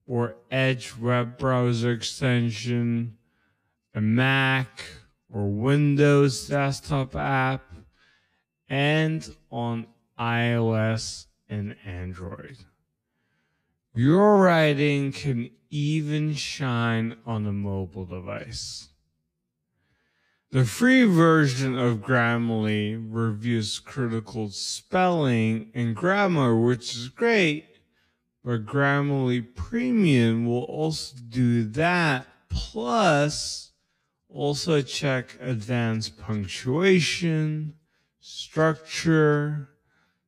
or Edge web browser extension, a Mac or Windows desktop app, and on iOS and Android. Your writing can even shine on a mobile device. The free version of Grammarly reviews critical spelling and grammar, which is great, but Grammarly Premium will also do that, plus, also check advanced punctuation, structure,